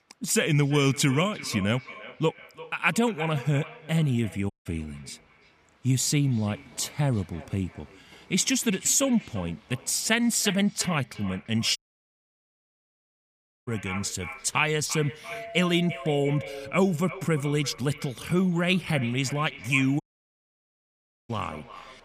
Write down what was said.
Setting the world to rights, you know. Look, I don't want to hurt any of your feelings. You seem like terrible people. It's just that at some point, the sense of entitlement and arrogance of tiresome, ill informed, overprivileged little hooray Henrys like you line.